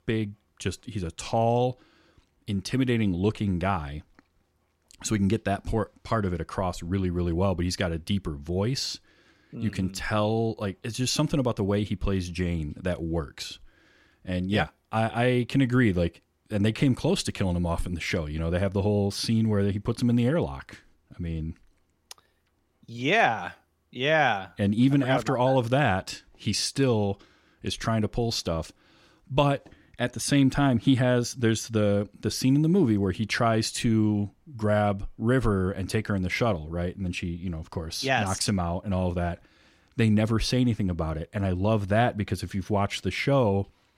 big, just he's a tall, intimidating-looking guy. So he can get that part part of it across really, really well. But he's got a deeper voice. You can tell, like, it's just something about the way he plays Jane that works. And yeah, I, I can agree. Like, and they came close to killing him off in the show. You know, they have the whole scene where he puts him in the airlock. I mean. Yeah. Yeah. And even after all that. of that, he still is trying to pull stuff. But. At the same time, he has there's the the scene in the movie where he tries to grab River and take her in the shuttle, right? And then she, you know, of course yes. knocks him out and all of that. They never say anything about it. And I love that because if you've watched the show,